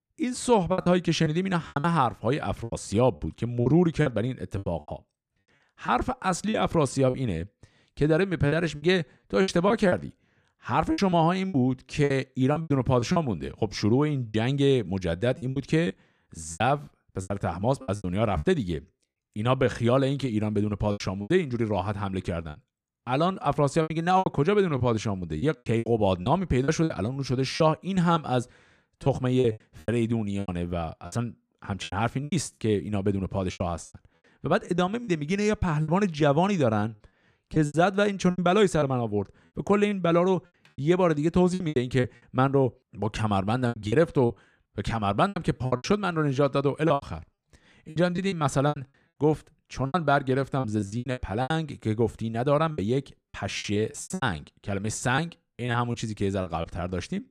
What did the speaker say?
این صحبت هایی که شنیدیم اینا همه حرف های افراسیاب بود که مروری کرد بر این اتفاق ها حرف اصلی افراسیاب اینه که داره به می پدرش میگه تو اشتباه کردی حرف شماها این بود که ایران بدون پادشاه مونده خب شروع این جنگ مجدد این بود که زو پسر تحماس از دنیا رفته دیگه اینا به خیال اینکه ایران بدون پادشاه مونده اینجوری راحت حمله کردن الان افراسیاب میگه نه آقا کجا بدون پادشاه مونده یا کیق نامی پیدا شده الان شده شاه این هم از تخمه فریدونیانه و اصلا همچین حرفی نیست که اینا بدون پادشاه هستن و بعد ادامه میده میگه نه یا پهلوان جوانی دارن که زد و این چونین بلایی سر من آورد و کل این بلا رو یه بار دیگه توضیح میده این که من رو با کمربندم گرفت و به کمربندم که پاره شد من رو نجات داد و الی آخر اینجا هم دیدیم مثلا گفت چنان برگرفتم ز زی زین پلنگ که گفتی ندارم به یک پشه سنگ کلمه سنگ این همون چیزی که یه ذره تر داشتیم